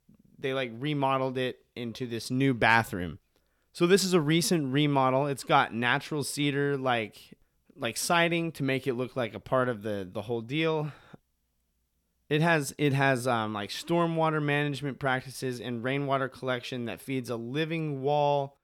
they like remodeled it. Into this new bathroom, so this is a recent remodel. It's got natural cedar like like siding to make it look like a part of the the whole deal. It has it has um like stormwater management practices and rainwater collection that feeds a living wall,